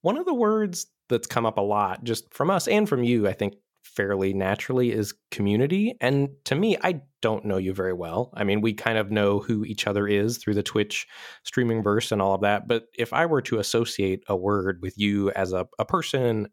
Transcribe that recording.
One of the words that's come up a lot, just from us and from you, I think. Fairly naturally is community. And to me, I don't know you very well. I mean, we kind of know who each other is through the Twitch streaming verse and all of that. But if I were to associate a word with you as a, a person,